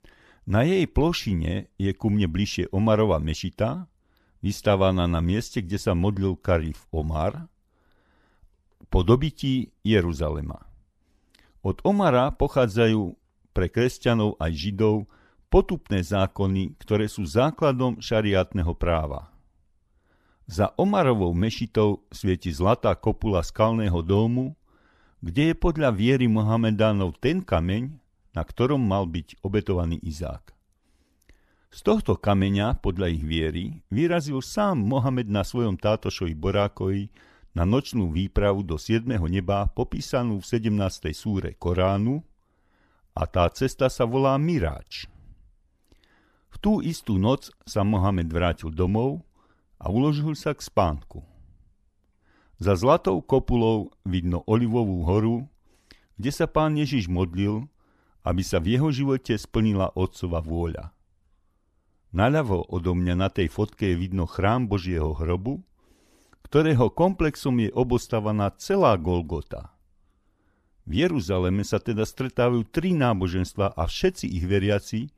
Na jej plošine je ku mne bližšie Omarová mešita, vystávaná na mieste, kde sa modlil Karif Omar, po dobití Jeruzalema. Od Omara pochádzajú pre kresťanov aj židov potupné zákony, ktoré sú základom šariátneho práva. Za Omarovou mešitou svieti zlatá kopula skalného domu, kde je podľa viery Mohamedánov ten kameň, na ktorom mal byť obetovaný Izák. Z tohto kameňa, podľa ich viery, vyrazil sám Mohamed na svojom tátošovi Borákovi na nočnú výpravu do 7. neba, popísanú v 17. súre Koránu, a tá cesta sa volá Miráč. V tú istú noc sa Mohamed vrátil domov a uložil sa k spánku. Za zlatou kopulou vidno olivovú horu, kde sa pán Ježiš modlil, aby sa v jeho živote splnila otcova vôľa. Naľavo odo mňa na tej fotke je vidno chrám Božieho hrobu, ktorého komplexom je obostávaná celá Golgota. V Jeruzaleme sa teda stretávajú tri náboženstva a všetci ich veriaci